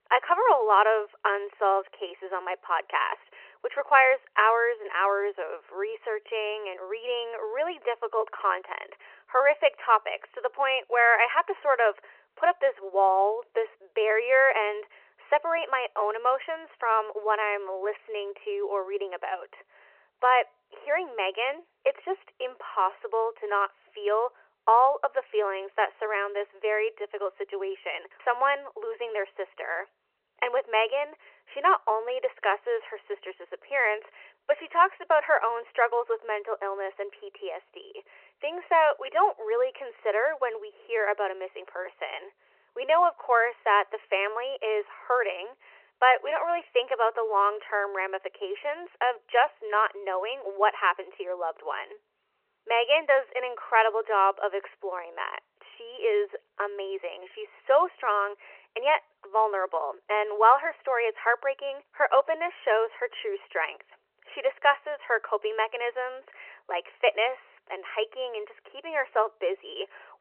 I cover a lot of unsolved cases on my podcast, which requires hours and hours of researching and reading really difficult content, horrific topics, to the point where I have to sort of put up this wall, this barrier, and separate my own emotions from what I'm listening to or reading about. But hearing Megan, it's just impossible to not feel all of the feelings that surround this very difficult situation someone losing their sister. And with Megan, she not only discusses her sister's disappearance, but she talks about her own struggles with mental illness and PTSD things that we don't really consider when we hear about a missing person. We know, of course, that the family is hurting. But we don't really think about the long term ramifications of just not knowing what happened to your loved one. Megan does an incredible job of exploring that. She is amazing. She's so strong and yet vulnerable. And while her story is heartbreaking, her openness shows her true strength. She discusses her coping mechanisms like fitness and hiking and just keeping herself busy,